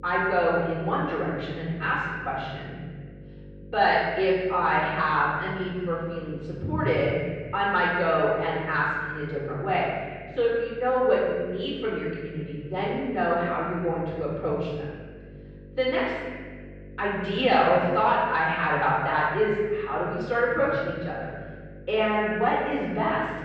I go in one direction and ask the question. But if I have a need for feeling supported, I might go and ask in a different way. So if you know what you need from your community, then you know how you're going to approach them. The next Idea or thought I had about that is how do we start approaching each other and what is best?